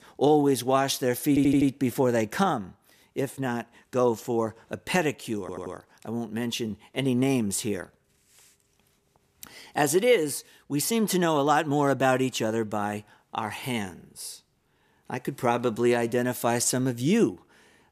always wash their feet before they come if not go for a pedicure. I won't mention any names here. As it is, we seem to know a lot more about each other by our hands. I could probably identify some of you